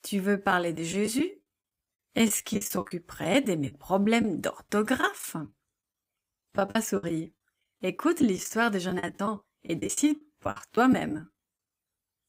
Tu veux parler de Jésus? Est ce qu'il s'occuperait de mes problèmes d'orthographe? Papa sourit. Écoute l'histoire de Jonathan, et décide par toi même.